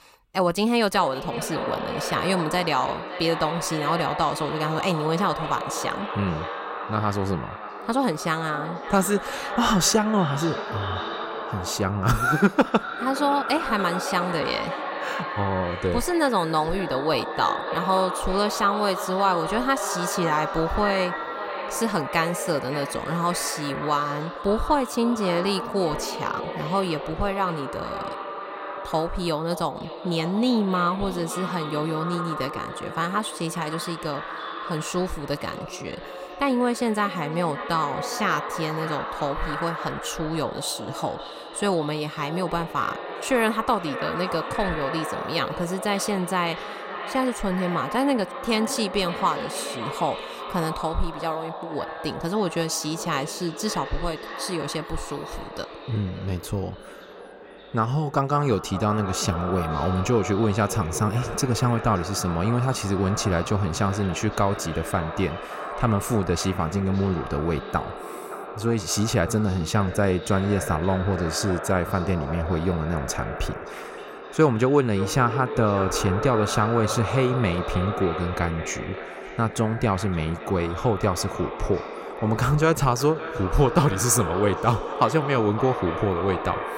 。哎、欸，我今天又叫我的同事闻了一下，因为我们在聊别的东西，然后聊到的时候我就跟他说，哎、欸、你闻一下我头发很香。嗯，那他说什么？他说很香啊。他是哦，好香哦，还是啊？呃很香啊 ！他说：“哎、欸，还蛮香的耶。”哦，对，不是那种浓郁的味道。然后除了香味之外，我觉得它洗起来不会是很干涩的那种。然后洗完不会清洁力过强，然后也不会让你的头皮有那种黏腻吗？或者是很油油腻腻的感觉？反正它洗起来就是一个。很舒服的感觉，但因为现在还没有到夏天那种头皮会很出油的时候，所以我们也还没有办法确认它到底的那个控油力怎么样。可是，在现在现在是春天嘛，在那个天气变化的时候，可能头皮比较容易不稳定。可是我觉得洗起来是至少不会是有些不舒服的。嗯，没错。然后刚刚有提到那个香味嘛，我们就有去问一下厂商，诶，这个香味到底是什么？因为它其实闻起来就很像是你去高级的饭店，他们附的洗发精跟沐浴乳的味道，所以洗起来真的很像在专业沙龙或者是在饭店里面会用的那种产品。所以我们就问了一下，它的前调的香味是黑莓、苹果跟柑橘，那中调是玫瑰，后调是琥珀。我们刚刚就在查说琥珀到底是什么味道，好像没有闻过琥珀的味道。